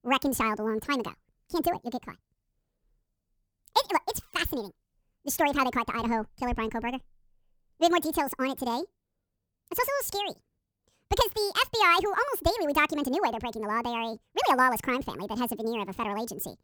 reconciled a long time ago. Can't do it, you'll get caught. It, look, it's fascinating the story of how they caught the Idaho killer, Brian Koberger. We have more details on it today. It's also a little scary because the FBI, who almost daily we document a new way they're breaking the law, they are a really a lawless crime family that has a veneer of a federal agency.